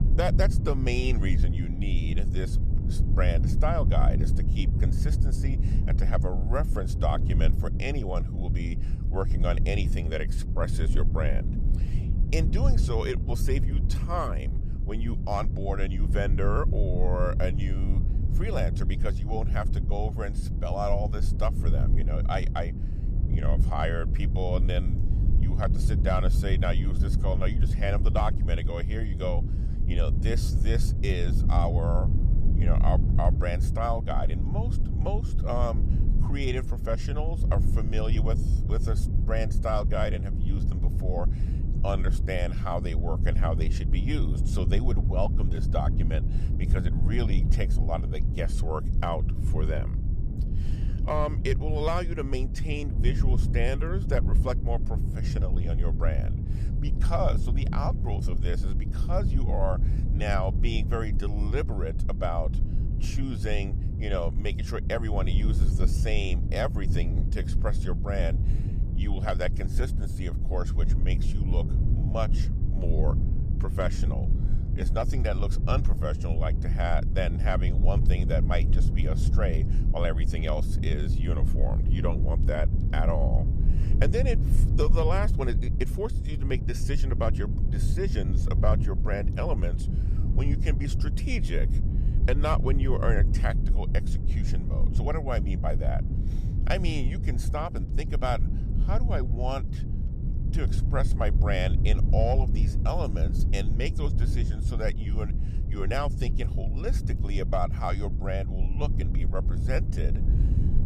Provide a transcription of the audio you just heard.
that that's the main reason you need this brand style guide is to keep consistency and to have a reference document for anyone who will be working on anything that expresses your brand in doing so. it will save you time when you onboard a new vendor or a new freelancer because you won't have to go over and spell out all this stuff for them you know i i you know've hired people and then you have to sit down and say, now use this call. Now you just hand them the document and go, here you go. You know, this, this is our, you know, our, our, brand style guide. And most, most, um, creative professionals are familiar with, with a brand style guide and have used them before, understand how they work and how they should be used. So they would welcome this document because it really takes a lot of the guesswork out for them. Um, it will allow you to maintain visual standards that reflect more professionally on your brand. Because, so the outgrowth of this is because you are now being very deliberate about choosing, you know, making sure everyone uses the same everything to express your brand, you will have that consistency, of course, which makes you look much more professional. It's nothing that looks unprofessional, like to have than having one thing that might just be a stray while everything else is uniformed. You don't want that at all, and then it the last one it forces you to make decision about your decisions about your brand elements when you can be strategic, and not when you are in a tactical execution mode. So, what do I mean by that? I mean you can stop and think about how do I want. To express my brand in all of these elements and make those decisions so that you and are, you're now thinking holistically about how your brand will look and be represented